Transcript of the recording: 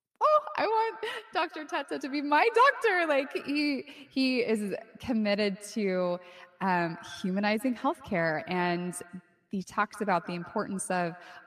Oh, I want Doctor Tata to be my doctor. Like he—he he is committed to um, humanizing healthcare, and he talks about the importance of